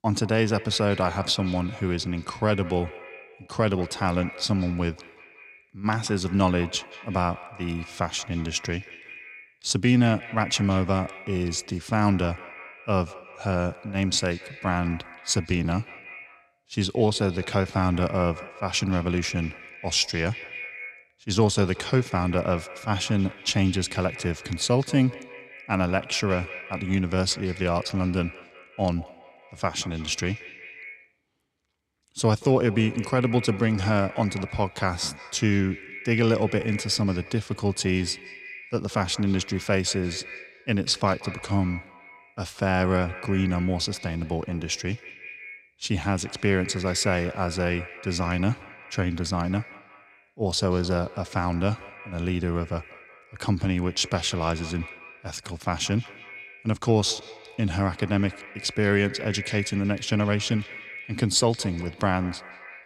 on today's episode I have someone who is an incredible incredible talent, someone with masses of knowledge about the fashion industry. Sabina Rachimova is the founder of her namesake brand Sabina. She's also the co-founder of Fashion Revolution Austria. She's also the co founder of Fashion Changes Collective Consulting and a lecturer at the University of the Arts London on the fashion industry. So I thought it'd be incredible to bring her onto the podcast to dig a little bit into some of the difficulties that the fashion industry faces in its fight to become a fairer, greener, more sustainable industry. She has experience, as I say, as a designer, trained designer. Also, as a, a founder and a leader of a, a company which specializes in ethical fashion. And of course, in her academic experience, educating the next generation and consulting with brands